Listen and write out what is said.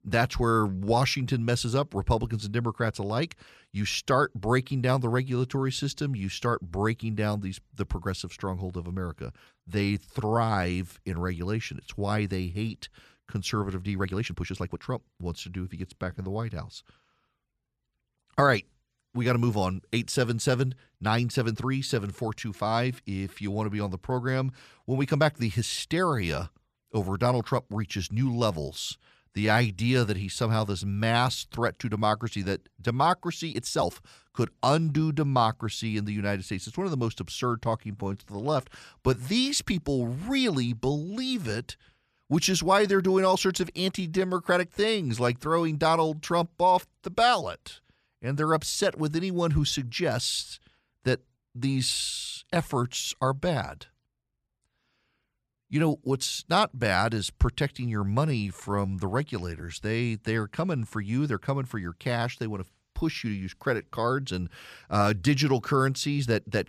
that's where washington messes up republicans and democrats alike you start breaking down the regulatory system you start breaking down these the progressive stronghold of america they thrive in regulation it's why they hate conservative deregulation pushes like what trump wants to do if he gets back in the white house all right we got to move on 877 973 7425 if you want to be on the program when we come back the hysteria over donald trump reaches new levels the idea that he's somehow this mass threat to democracy, that democracy itself could undo democracy in the United States. It's one of the most absurd talking points of the left. But these people really believe it, which is why they're doing all sorts of anti democratic things like throwing Donald Trump off the ballot. And they're upset with anyone who suggests that these efforts are bad you know what's not bad is protecting your money from the regulators they they are coming for you they're coming for your cash they want to push you to use credit cards and uh, digital currencies that that